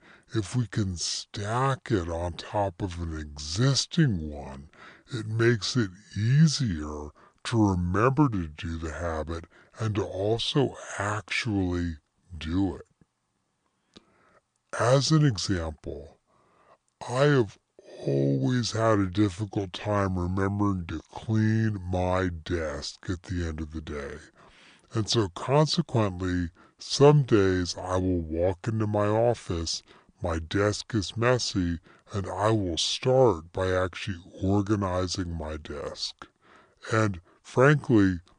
if we can stack it on top of an existing one, it makes it easier to remember to do the habit and to also actually do it. As an example, I have always had a difficult time remembering to clean my desk at the end of the day. And so, consequently, some days I will walk into my office, my desk is messy, and I will start by actually organizing my desk. And frankly,